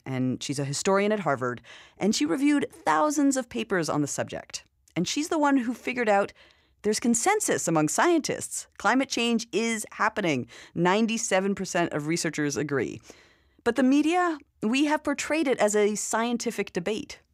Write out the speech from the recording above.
and she's a historian at Harvard and she reviewed thousands of papers on the subject. And she's the one who figured out there's consensus among scientists. Climate change is happening. 97% of researchers agree. But the media we have portrayed it as a scientific debate.